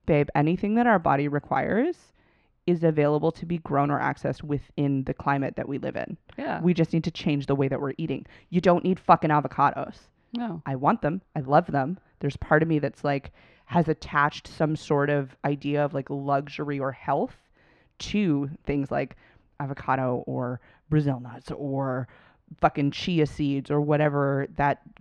babe, anything that our body requires. Is available to be grown or accessed within the climate that we live in. Yeah. We just need to change the way that we're eating. You don't need fucking avocados. No. I want them. I love them. There's part of me that's like has attached some sort of idea of like luxury or health to things like avocado or Brazil nuts or fucking chia seeds or whatever that